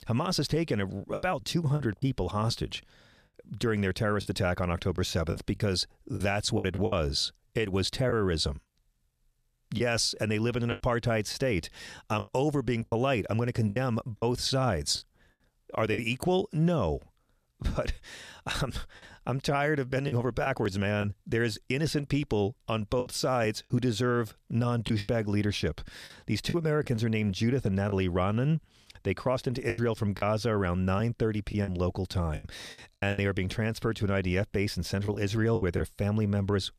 Hamas has taken about 200 people hostage during their terrorist attack on October 7th because that's what it was. It was terrorism. Yes, and they live in an apartheid state. I'm over being polite. I'm going to condemn both sides. Are they equal? No, but I'm, I'm tired of bending over backwards, man. There is innocent people on both sides who deserve non-douchebag leadership. These two Americans are named Judith and Natalie Ronan. They crossed into Israel from Gaza around 9:30 p.m. local time, and they are being transferred to an IDF base in central Israel, where their family members